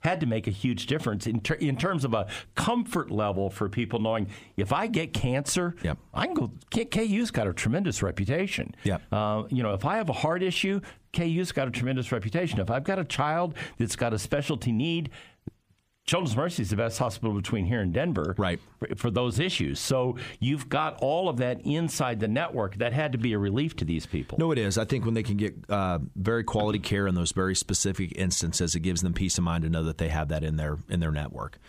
had to make a huge difference in, ter- in terms of a comfort level for people knowing if I get cancer, yep. I can go, K, KU's got a tremendous reputation. Yep. Uh, you know, if I have a heart issue, KU's got a tremendous reputation. If I've got a child that's got a specialty need, Children's Mercy is the best hospital between here and Denver, right. For those issues, so you've got all of that inside the network. That had to be a relief to these people. No, it is. I think when they can get uh, very quality okay. care in those very specific instances, it gives them peace of mind to know that they have that in their in their network.